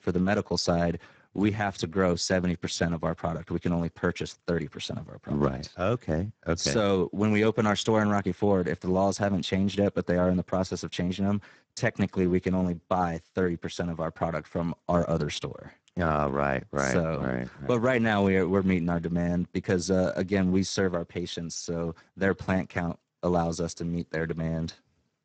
for the medical side, we have to grow 70% of our product. We can only purchase 30% of our product. Right, okay, okay. So when we open our store in Rocky Ford, if the laws haven't changed yet, but they are in the process of changing them, technically we can only buy 30% of our product from our other store. Oh, right, right, so, right, right. But right now we are, we're meeting our demand because, uh, again, we serve our patients, so their plant count allows us to meet their demand.